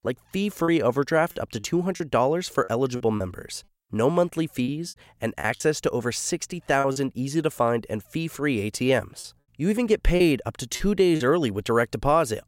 like fee free overdraft up to $200 for eligible members, no monthly fees, and access to over 60,000 easy to find and fee free ATMs. You even get paid up to 2 days early with direct deposit,